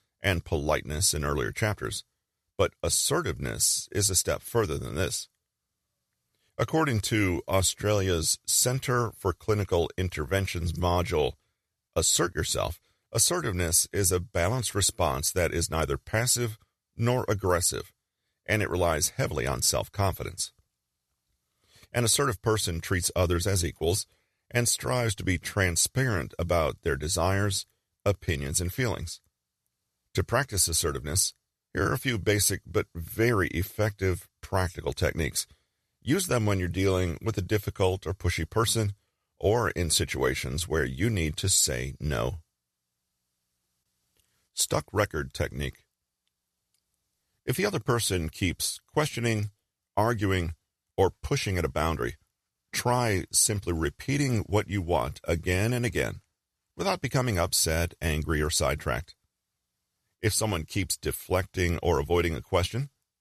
And politeness in earlier chapters, but assertiveness is a step further than this. According to Australia's Center for Clinical Interventions module, Assert Yourself, assertiveness is a balanced response that is neither passive nor aggressive, and it relies heavily on self confidence. An assertive person treats others as equals and strives to be transparent about their desires, opinions, and feelings. To practice assertiveness, here are a few basic but very effective practical techniques. Use them when you're dealing with a difficult or pushy person or in situations where you need to say no. Stuck Record Technique If the other person keeps questioning, arguing, or pushing at a boundary, try simply repeating what you want again and again without becoming upset, angry, or sidetracked. If someone keeps deflecting or avoiding a question,